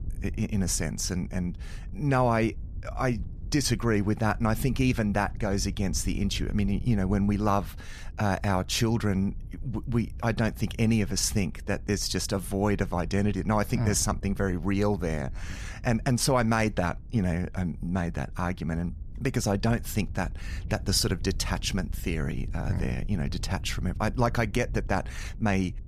in, in a sense. And, and no, I. I Disagree with that, and I think even that goes against the intuition. I mean, you know, when we love uh, our children, we—I don't think any of us think that there is just a void of identity. No, I think oh. there is something very real there, and and so I made that—you know—I made that argument and. Because I don't think that that the sort of detachment theory uh, right. there, you know, detached from it. I, like, I get that that may